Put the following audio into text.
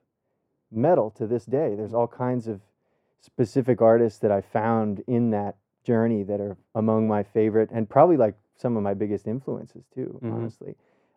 metal to this day. There's all kinds of specific artists that I found in that journey that are among my favorite and probably like some of my biggest influences too, mm-hmm. honestly.